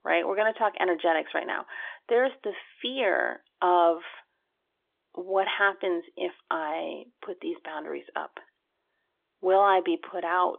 Right? We're gonna talk energetics right now. There's the fear of what happens if I put these boundaries up. Will I be put